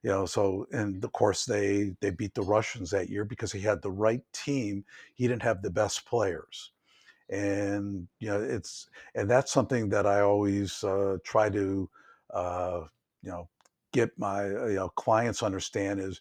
you know so and of course they they beat the russians that year because he had the right team he didn't have the best players and you know it's and that's something that i always uh, try to uh, you know Get my you know, clients understand is